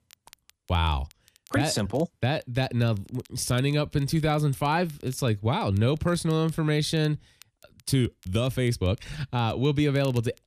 wow pretty that, simple that that now signing up in 2005 it's like wow no personal information to the Facebook, uh, will be available to